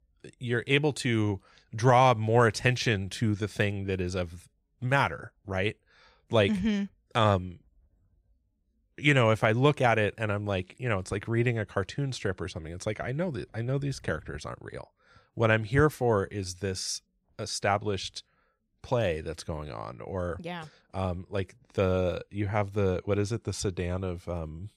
you're able to draw more attention to the thing that is of matter right like mm-hmm. um you know if i look at it and i'm like you know it's like reading a cartoon strip or something it's like i know that i know these characters aren't real what i'm here for is this established play that's going on or yeah um like the you have the what is it the sedan of um